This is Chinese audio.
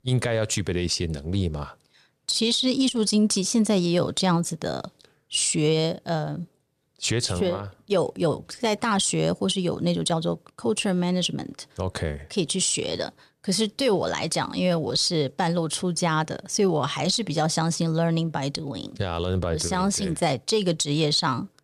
应该要具备的一些能力吗？其实艺术经济现在也有这样子的。学呃，学成學有有在大学或是有那种叫做 culture management，OK，、okay. 可以去学的。可是对我来讲，因为我是半路出家的，所以我还是比较相信 learning by doing。对啊、yeah,，learning by，doing, 相信在这个职业上